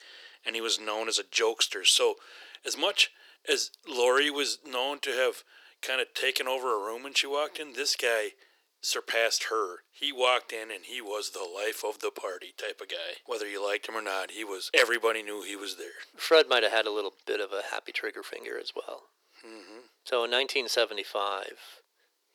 and he was known as a jokester. so as much as Lori was known to have kind of taken over a room when she walked in, this guy. Surpassed her. He walked in and he was the life of the party type of guy. Whether you liked him or not, he was everybody knew he was there. Fred might have had a little bit of a happy trigger finger as well. Mm-hmm. So in 1975,